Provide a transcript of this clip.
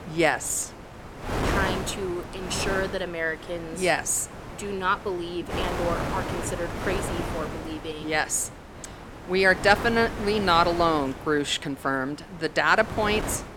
yes, trying to ensure that Americans yes, do not believe and or are considered crazy for believing yes. We are definitely not alone, Grush confirmed. The data points